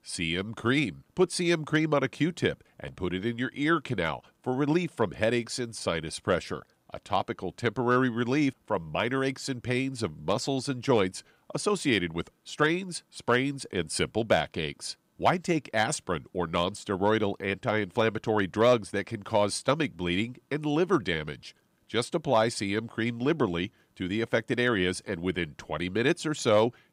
CM Cream. Put CM Cream on a Q tip and put it in your ear canal for relief from headaches and sinus pressure, a topical temporary relief from minor aches and pains of muscles and joints associated with strains, sprains, and simple backaches. Why take aspirin or non steroidal anti inflammatory drugs that can cause stomach bleeding and liver damage? Just apply CM cream liberally to the affected areas, and within 20 minutes or so,